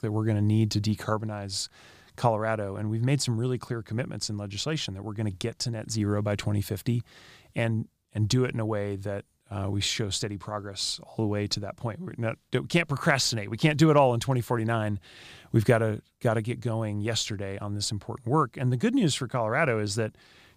that we're going to need to decarbonize Colorado. And we've made some really clear commitments in legislation that we're going to get to net zero by 2050 and and do it in a way that uh, we show steady progress all the way to that point. We can't procrastinate. We can't do it all in 2049. We've got got get going yesterday on this important work. And the good news for Colorado is that